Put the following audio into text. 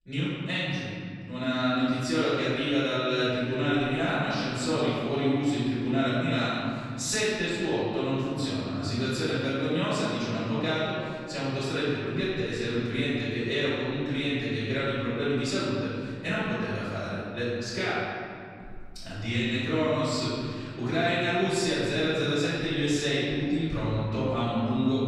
new entry una notiziola che arriva dal tribunale di Milano ascensori fuori uso in tribunale a Milano 7 su 8 non funzionano la situazione è vergognosa dice un avvocato siamo costretti a lunghe attese ero un cliente che ero con un cliente che ha gravi problemi di salute e non poteva fare le scale ADN Kronos, Ucraina-Russia 007-USA, Putin pronto a un lungo